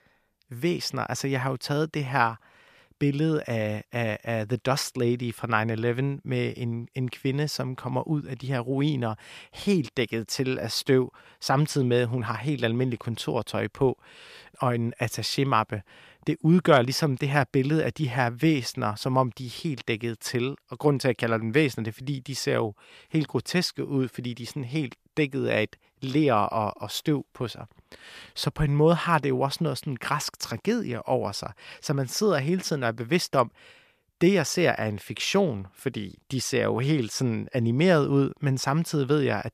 Væsner. Altså, jeg har jo taget det her billede af, af, af The Dust Lady fra 9/11 med en, en kvinde, som kommer ud af de her ruiner helt dækket til at støv, samtidig med at hun har helt almindelig kontortøj på og en attachemappe. Det udgør ligesom det her billede af de her væsner, som om de er helt dækket til. Og grund til at jeg kalder dem væsner, det er fordi de ser jo helt groteske ud, fordi de er sådan helt dækket af et ler og, og støv på sig så på en måde har det jo også noget sådan en græsk tragedie over sig så man sidder hele tiden og er bevidst om at det jeg ser er en fiktion fordi de ser jo helt sådan animeret ud, men samtidig ved jeg at